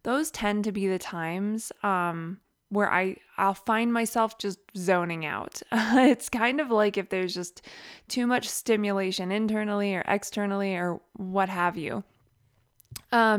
those tend to be the times um where I I'll find myself just zoning out. it's kind of like if there's just too much stimulation internally or externally or what have you.